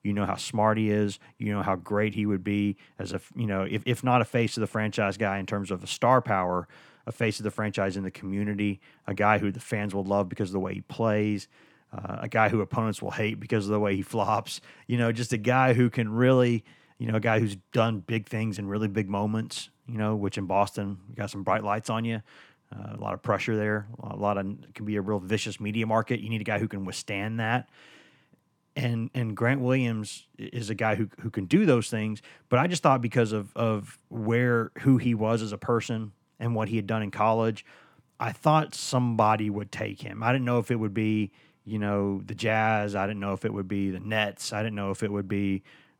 you know how smart he is you know how great he would be as a you know if, if not a face of the franchise guy in terms of a star power a face of the franchise in the community, a guy who the fans will love because of the way he plays, uh, a guy who opponents will hate because of the way he flops. You know, just a guy who can really, you know, a guy who's done big things in really big moments. You know, which in Boston, you got some bright lights on you, uh, a lot of pressure there, a lot of can be a real vicious media market. You need a guy who can withstand that, and and Grant Williams is a guy who who can do those things. But I just thought because of of where who he was as a person. And what he had done in college, I thought somebody would take him. I didn't know if it would be, you know, the Jazz. I didn't know if it would be the Nets. I didn't know if it would be uh,